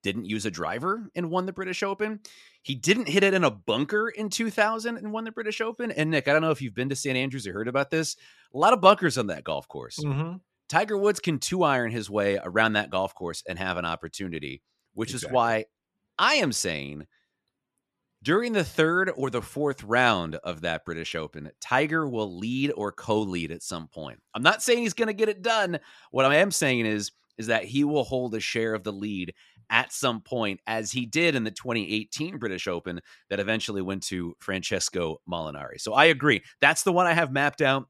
didn't use a driver and won the British Open. He didn't hit it in a bunker in 2000 and won the British Open. And Nick, I don't know if you've been to St. Andrews or heard about this. A lot of bunkers on that golf course. Mm-hmm. Tiger Woods can two iron his way around that golf course and have an opportunity, which exactly. is why I am saying during the third or the fourth round of that British Open, Tiger will lead or co lead at some point. I'm not saying he's going to get it done. What I am saying is, is that he will hold a share of the lead at some point, as he did in the 2018 British Open that eventually went to Francesco Molinari. So I agree. That's the one I have mapped out.